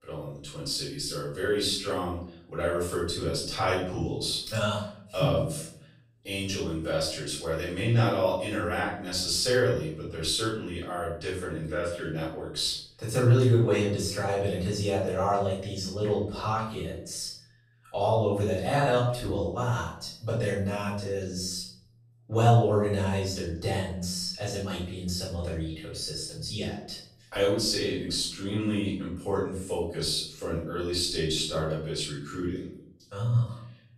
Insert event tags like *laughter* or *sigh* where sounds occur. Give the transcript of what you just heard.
in the Twin Cities, there are very strong, what I refer to as tide pools ah. *laughs* of angel investors, where they may not all interact necessarily, but there certainly are different investor networks. That's a really good way of describing it because, yeah, there are like these little pockets all over that add up to a lot, but they're not as well organized or dense as it might be in some other ecosystems yet. I would say an extremely important focus for an early stage startup is recruiting oh.